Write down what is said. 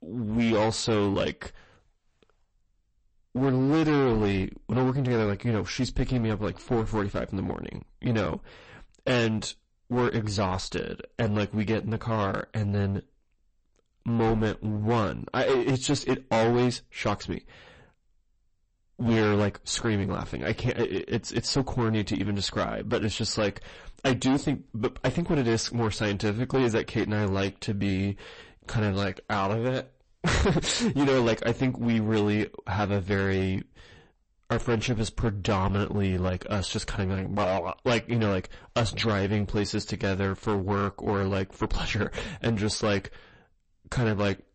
we also like we're literally when we're working together like, you know, she's picking me up at, like four forty-five in the morning, you know, and we're exhausted and like we get in the car and then moment one, I it's just it always shocks me. We're like screaming, laughing. I can't it's it's so corny to even describe. But it's just like I do think but I think what it is more scientifically is that Kate and I like to be kind of like out of it. you know like I think we really have a very our friendship is predominantly like us just kind of like blah, blah, like you know like us driving places together for work or like for pleasure and just like kind of like